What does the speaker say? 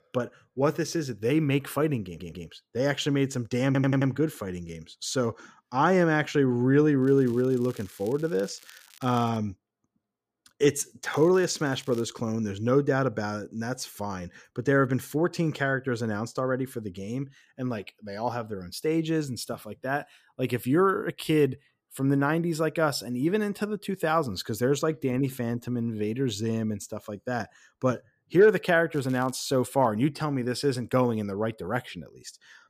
but what this is, they make fighting games, they actually made some damn good fighting games. So I am actually really, really, really looking forward to this. Um, it's totally a Smash Brothers clone. There's no doubt about it, and that's fine. But there have been 14 characters announced already for the game, and like they all have their own stages and stuff like that. Like if you're a kid from the 90s, like us, and even into the 2000s, because there's like Danny Phantom, Invader Zim, and stuff like that. But here are the characters announced so far, and you tell me this isn't going in the right direction. At least